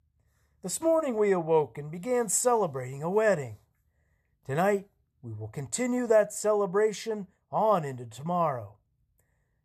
This morning we awoke and began celebrating a wedding. Tonight, we will continue that celebration on into tomorrow.